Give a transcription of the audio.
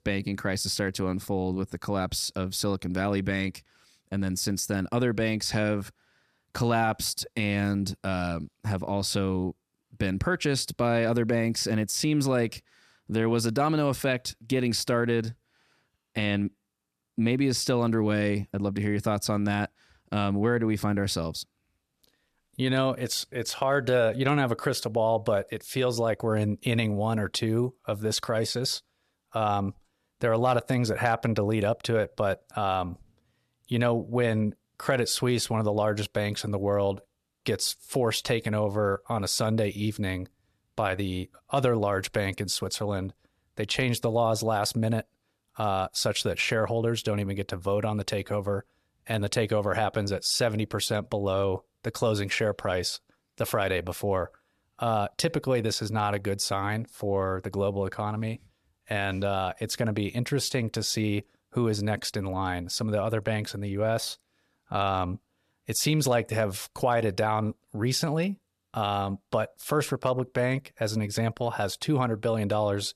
banking crisis start to unfold with the collapse of Silicon Valley Bank, and then since then, other banks have collapsed and um, have also been purchased by other banks. And it seems like there was a domino effect getting started, and maybe is still underway. I'd love to hear your thoughts on that. Um, where do we find ourselves? You know it's it's hard to you don't have a crystal ball, but it feels like we're in inning one or two of this crisis. Um, there are a lot of things that happen to lead up to it, but um, you know, when Credit Suisse, one of the largest banks in the world, gets forced taken over on a Sunday evening by the other large bank in Switzerland, they changed the laws last minute uh, such that shareholders don't even get to vote on the takeover. And the takeover happens at seventy percent below the closing share price the Friday before. Uh, typically, this is not a good sign for the global economy, and uh, it's going to be interesting to see who is next in line. Some of the other banks in the U.S. Um, it seems like they have quieted down recently, um, but First Republic Bank, as an example, has two hundred billion dollars